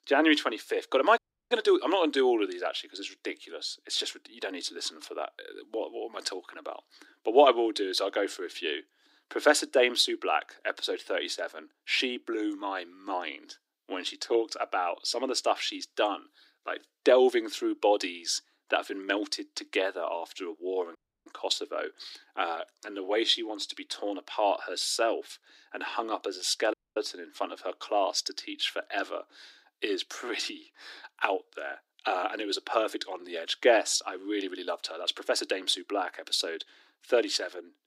January twenty fifth. God, am I going to do? I'm not going to do all of these actually because it's ridiculous. It's just you don't need to listen for that. What what am I talking about? But what I will do is I'll go through a few. Professor Dame Sue Black, episode thirty seven. She blew my mind when she talked about some of the stuff she's done, like delving through bodies that have been melted together after a war in Kosovo, uh, and the way she wants to be torn apart herself and hung up as a skeleton in front of her class to teach forever. Is pretty out there, uh, and it was a perfect on the edge guest. I really, really loved her. That's Professor Dame Sue Black, episode thirty seven.